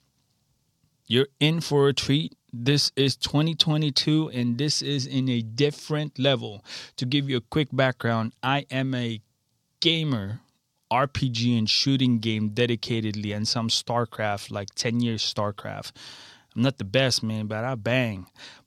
you're in for a treat this is 2022 and this is in a different level to give you a quick background i am a gamer rpg and shooting game dedicatedly and some starcraft like 10 years starcraft i'm not the best man but i bang